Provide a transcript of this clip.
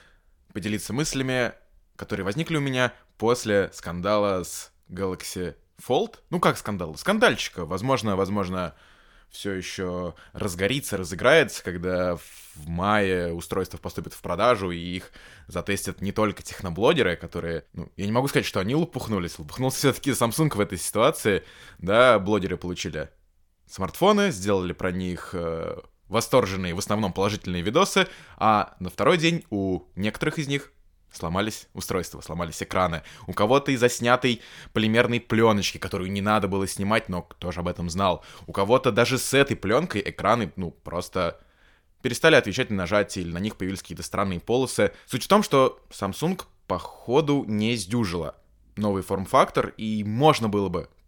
поделиться мыслями, которые возникли у меня после скандала с Galaxy Fold. Ну как скандал? Скандальчика. Возможно, возможно, все еще разгорится, разыграется, когда в мае устройство поступит в продажу, и их затестят не только техноблогеры, которые, ну, я не могу сказать, что они лопухнулись, лопухнулся все-таки Samsung в этой ситуации, да, блогеры получили смартфоны, сделали про них э, восторженные, в основном положительные видосы, а на второй день у некоторых из них сломались устройства, сломались экраны. У кого-то из-за снятой полимерной пленочки, которую не надо было снимать, но кто же об этом знал. У кого-то даже с этой пленкой экраны, ну, просто перестали отвечать на нажатие, или на них появились какие-то странные полосы. Суть в том, что Samsung по ходу не сдюжила новый форм-фактор, и можно было бы